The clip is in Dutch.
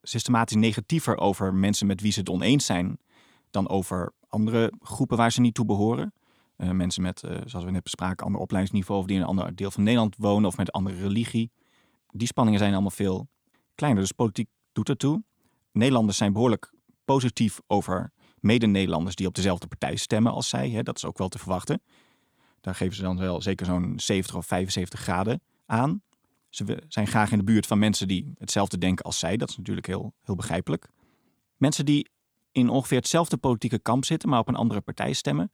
systematisch negatiever over mensen met wie ze het oneens zijn dan over andere groepen waar ze niet toe behoren. Uh, mensen met, uh, zoals we net bespraken, ander opleidingsniveau, of die in een ander deel van Nederland wonen, of met een andere religie. Die spanningen zijn allemaal veel kleiner. Dus politiek doet er toe. Nederlanders zijn behoorlijk positief over mede-Nederlanders die op dezelfde partij stemmen als zij. He, dat is ook wel te verwachten. Daar geven ze dan wel zeker zo'n 70 of 75 graden aan. Ze zijn graag in de buurt van mensen die hetzelfde denken als zij. Dat is natuurlijk heel, heel begrijpelijk. Mensen die in ongeveer hetzelfde politieke kamp zitten, maar op een andere partij stemmen.